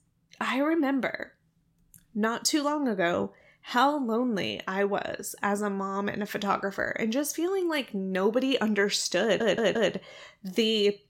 I remember not too long ago how lonely I was as a mom and a photographer and just feeling like nobody understood the